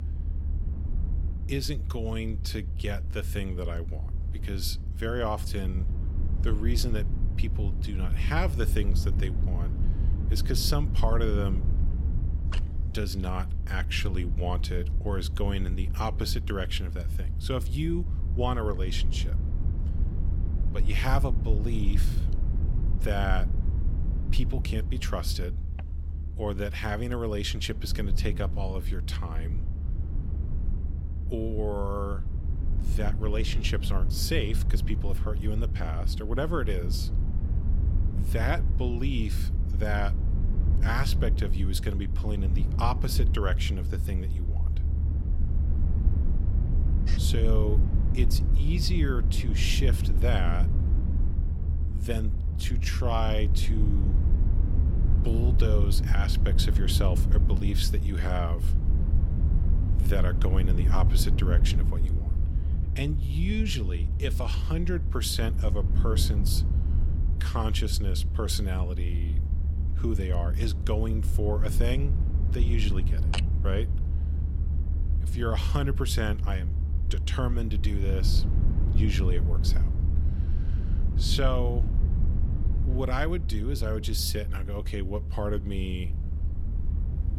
isn't going to get the thing that I want? Because very often the reason that people do not have the things that they want is cuz some part of them does not actually want it or is going in the opposite direction of that thing. So if you want a relationship, but you have a belief that people can't be trusted or that having a relationship is going to take up all of your time or that relationships aren't safe because people have hurt you in the past or whatever it is, that belief that Aspect of you is going to be pulling in the opposite direction of the thing that you want, so it's easier to shift that than to try to bulldoze aspects of yourself or beliefs that you have that are going in the opposite direction of what you want. And usually, if a hundred percent of a person's consciousness, personality. Who they are is going for a thing, they usually get it, right? If you're a hundred percent, I am determined to do this, usually it works out. So what I would do is I would just sit and i will go, okay, what part of me